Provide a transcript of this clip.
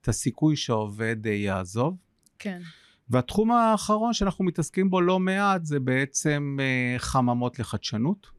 שהעובד אה, יעזוב. כן. והתחום האחרון שאנחנו מתעסקים בו לא מעט זה בעצם אה, חממות לחדשנות.